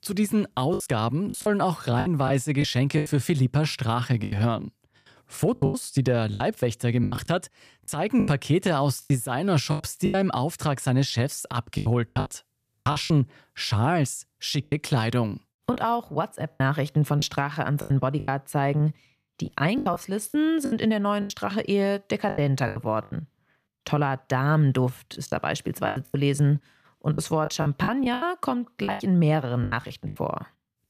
Zu diesen Ausgaben sollen auch reihenweise Geschenke für Philippa Strache gehören. Fotos, die der Leibwächter gemacht hat, zeigen Pakete aus Designershops, die er im Auftrag seines Chefs abgeholt hat. Taschen, Schals, schicke Kleidung. Und auch WhatsApp-Nachrichten von Strache an seinen Bodyguard zeigen, die Einkaufslisten sind in der neuen Strache-Ehe dekadenter geworden. Toller Damenduft ist da beispielsweise zu lesen. Und das Wort Champagner kommt gleich in mehreren Nachrichten vor.